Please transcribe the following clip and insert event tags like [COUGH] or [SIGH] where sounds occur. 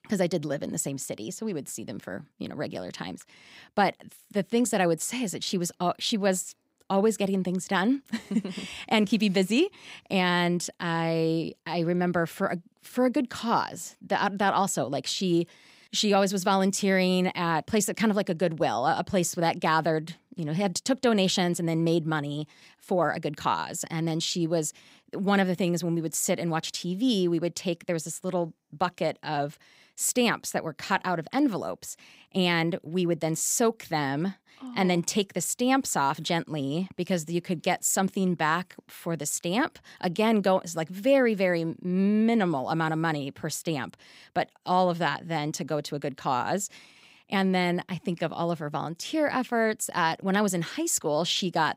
I did live in the same city, so we would see them for you know regular times. But the things that I would say is that she was uh, she was always getting things done [LAUGHS] [LAUGHS] and keeping busy. And I I remember for a for a good cause that that also like she she always was volunteering at a place that kind of like a goodwill a, a place where that gathered. You know, he had took donations and then made money for a good cause. And then she was one of the things when we would sit and watch TV. We would take there was this little bucket of stamps that were cut out of envelopes, and we would then soak them Aww. and then take the stamps off gently because you could get something back for the stamp. Again, go it was like very very minimal amount of money per stamp, but all of that then to go to a good cause and then i think of all of her volunteer efforts at when i was in high school she got